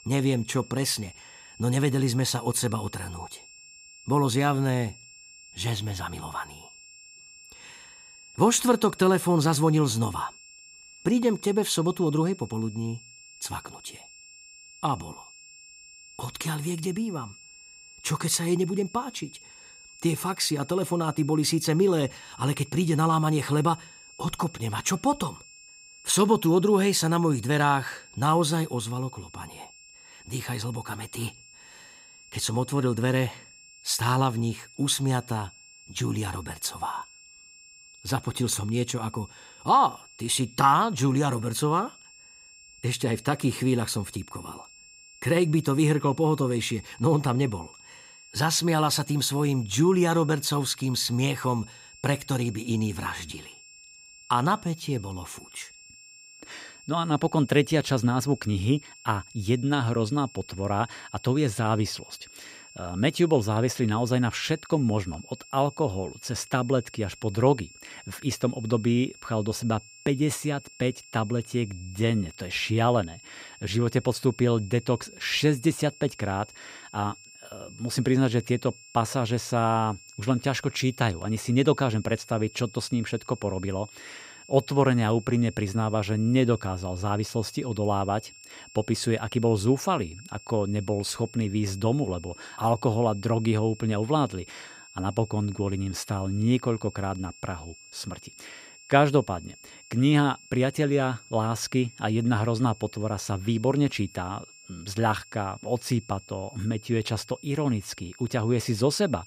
Neviem, čo presne, no nevedeli sme sa od seba otrhnúť. Bolo zjavné, že sme zamilovaní. Vo štvrtok telefón zazvonil znova prídem k tebe v sobotu o druhej popoludní. Cvaknutie. A bolo. Odkiaľ vie, kde bývam? Čo keď sa jej nebudem páčiť? Tie faxy a telefonáty boli síce milé, ale keď príde na lámanie chleba, odkopne ma. Čo potom? V sobotu o druhej sa na mojich dverách naozaj ozvalo klopanie. Dýchaj z mety. Keď som otvoril dvere, stála v nich usmiatá Julia Robertsová. Zapotil som niečo ako Ó, oh, ty si tá, Julia Robertsová? Ešte aj v takých chvíľach som vtipkoval. Craig by to vyhrkol pohotovejšie, no on tam nebol. Zasmiala sa tým svojim Julia Robertsovským smiechom, pre ktorý by iní vraždili. A napätie bolo fúč. No a napokon tretia časť názvu knihy a jedna hrozná potvora a to je závislosť. Matthew bol závislý naozaj na všetkom možnom, od alkoholu, cez tabletky až po drogy. V istom období pchal do seba 55 tabletiek denne, to je šialené. V živote podstúpil detox 65 krát a musím priznať, že tieto pasáže sa už len ťažko čítajú. Ani si nedokážem predstaviť, čo to s ním všetko porobilo. Otvorene a úplne priznáva, že nedokázal závislosti odolávať. Popisuje, aký bol zúfalý, ako nebol schopný výjsť domu, lebo alkohol a drogy ho úplne ovládli. A napokon kvôli ním stál niekoľkokrát na Prahu smrti. Každopádne, kniha Priatelia, lásky a jedna hrozná potvora sa výborne čítá, zľahká, ocípa to, metiuje často ironicky, uťahuje si zo seba,